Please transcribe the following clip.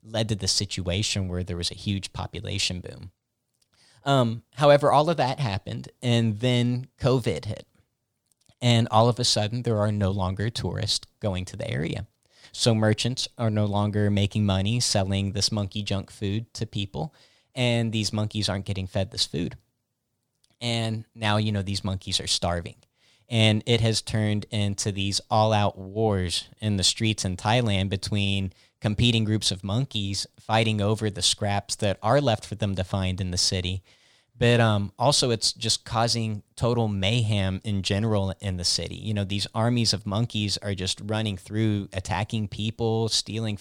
led to the situation where there was a huge population boom um, however all of that happened and then covid hit and all of a sudden there are no longer tourists going to the area so merchants are no longer making money selling this monkey junk food to people and these monkeys aren't getting fed this food and now you know these monkeys are starving, and it has turned into these all-out wars in the streets in Thailand between competing groups of monkeys fighting over the scraps that are left for them to find in the city. But um, also, it's just causing total mayhem in general in the city. You know, these armies of monkeys are just running through, attacking people, stealing